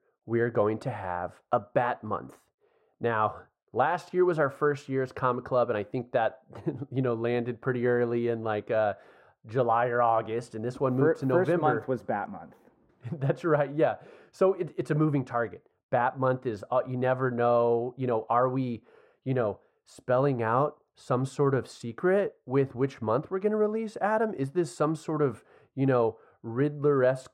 we are going to have a bat month now last year was our first year as comic club and i think that you know landed pretty early in like uh july or august and this one moved first, to november first month was bat month that's right yeah so it, it's a moving target Bat month is, uh, you never know. You know, are we, you know, spelling out some sort of secret with which month we're going to release, Adam? Is this some sort of, you know, Riddler esque